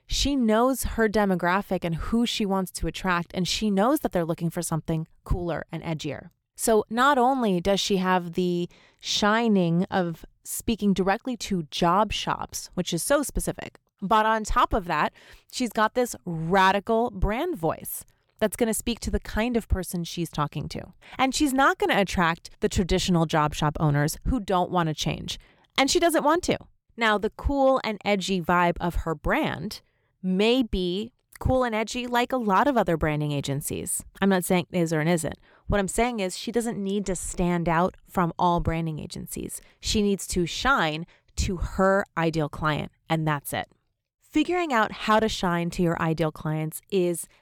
She knows her demographic and who she wants to attract, and she knows that they're looking for something cooler and edgier. So, not only does she have the shining of speaking directly to job shops, which is so specific, but on top of that, she's got this radical brand voice that's gonna speak to the kind of person she's talking to. And she's not gonna attract the traditional job shop owners who don't wanna change, and she doesn't wanna. Now, the cool and edgy vibe of her brand may be cool and edgy like a lot of other branding agencies. I'm not saying is or an isn't. What I'm saying is she doesn't need to stand out from all branding agencies. She needs to shine to her ideal client and that's it. Figuring out how to shine to your ideal clients is